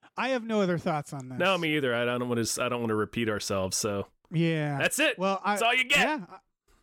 I have no other thoughts on this No, me either. I don't want to. I don't want to repeat ourselves. So yeah, that's it. Well, I, that's all you get. Yeah.